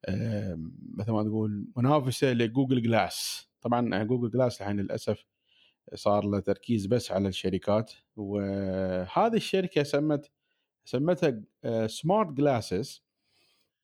مثل ما تقول منافسه لجوجل جلاس طبعا جوجل جلاس الحين يعني للاسف صار له تركيز بس على الشركات وهذه الشركه سمت سمتها سمارت جلاسز